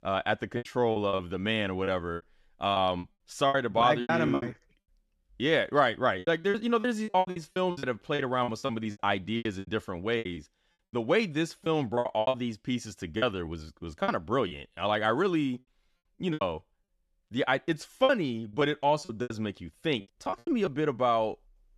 uh, at the control of the man or whatever. Um, sorry to bother dynamite. you. Yeah, right, right. Like there's, you know, there's these, all these films that have played around with some of these ideas in different ways. The way this film brought all these pieces together was was kind of brilliant. Like I really, you know. The, I, it's funny but it also does make you think talk to me a bit about